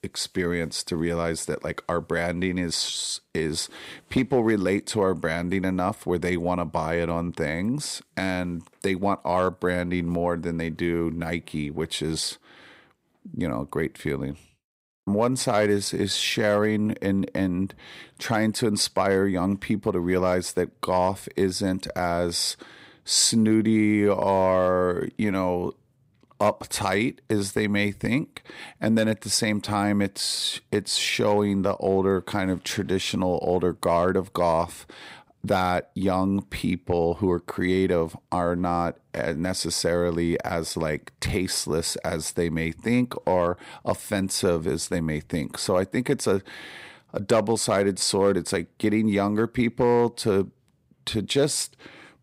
experience to realize that like our branding is is people relate to our branding enough where they want to buy it on things and they want our branding more than they do Nike which is you know a great feeling one side is is sharing and and trying to inspire young people to realize that golf isn't as snooty or you know uptight as they may think and then at the same time it's it's showing the older kind of traditional older guard of goth that young people who are creative are not necessarily as like tasteless as they may think or offensive as they may think so i think it's a a double-sided sword it's like getting younger people to to just